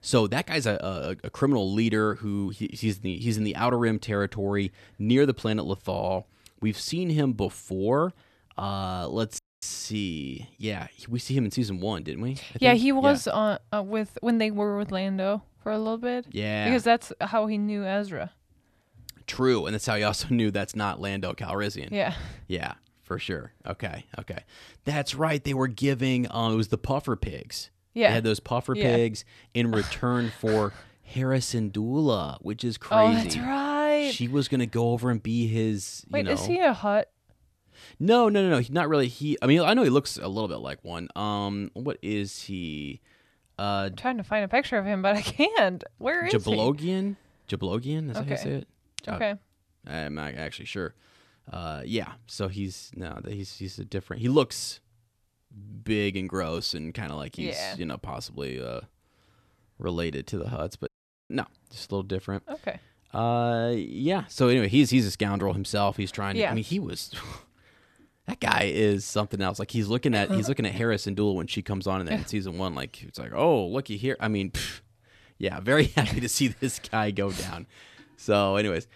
So that guy's a a, a criminal leader who he, he's the, he's in the outer rim territory near the planet Lethal. We've seen him before. Uh, let's see. Yeah, we see him in season one, didn't we? I yeah, think. he was yeah. on uh, with when they were with Lando for a little bit. Yeah, because that's how he knew Ezra. True, and that's how he also knew that's not Lando Calrissian. Yeah, yeah. For sure. Okay. Okay. That's right. They were giving. Uh, it was the puffer pigs. Yeah. They Had those puffer yeah. pigs in return for Harrison Dula, which is crazy. Oh, that's right. She was going to go over and be his. Wait, you know, is he in a hut? No, no, no, no. He's not really. He. I mean, I know he looks a little bit like one. Um, what is he? Uh, I'm trying to find a picture of him, but I can't. Where is he? Jablogian. Jablogian. Is okay. that how you say it? Oh, okay. I'm not actually sure. Uh yeah. So he's no he's he's a different he looks big and gross and kinda like he's yeah. you know possibly uh related to the Huts, but no, just a little different. Okay. Uh yeah. So anyway, he's he's a scoundrel himself. He's trying to yeah. I mean he was that guy is something else. Like he's looking at he's looking at Harris and Duel when she comes on yeah. in season one, like it's like, oh, looky here. I mean, pff, yeah, very happy to see this guy go down. So anyways,